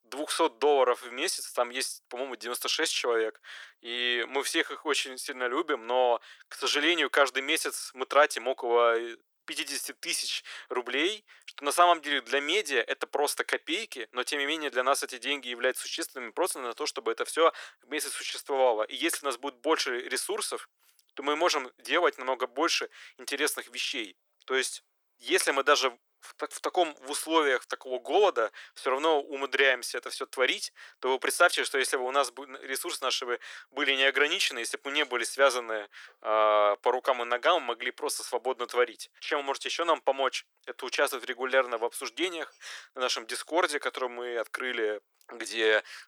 200 долларов в месяц. Там есть, по-моему, 96 человек. И мы всех их очень сильно любим. Но, к сожалению, каждый месяц мы тратим около 50 тысяч рублей то на самом деле для медиа это просто копейки, но тем не менее для нас эти деньги являются существенными просто на то, чтобы это все вместе существовало. И если у нас будет больше ресурсов, то мы можем делать намного больше интересных вещей. То есть, если мы даже... В таком в условиях в такого голода все равно умудряемся это все творить. То вы представьте, что если бы у нас ресурсы наши были не ограничены, если бы мы не были связаны э, по рукам и ногам, могли просто свободно творить. Чем вы можете еще нам помочь это участвовать регулярно в обсуждениях на нашем дискорде, который мы открыли, где